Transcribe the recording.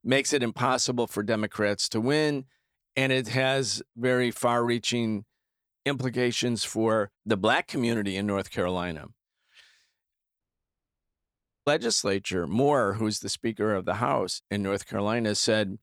makes it impossible for Democrats to win. And it has very far reaching implications for the black community in North Carolina. legislature, Moore, who's the Speaker of the House in North Carolina, said,